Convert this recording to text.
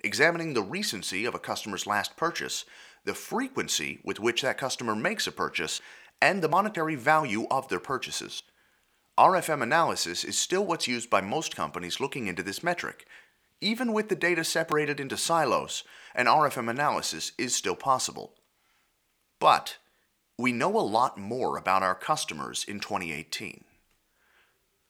examining the recency of a customer's last purchase, the frequency with which that customer makes a purchase, and the monetary value of their purchases. RFM analysis is still what's used by most companies looking into this metric. Even with the data separated into silos, an RFM analysis is still possible. But we know a lot more about our customers in 2018.